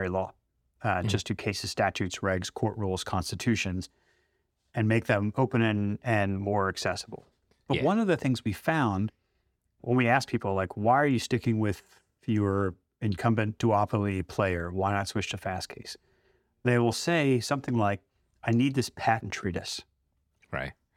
law uh, mm-hmm. just to cases statutes regs court rules constitutions and make them open and and more accessible but yeah. one of the things we found when we asked people like why are you sticking with your incumbent duopoly player why not switch to fast case they will say something like i need this patent treatise right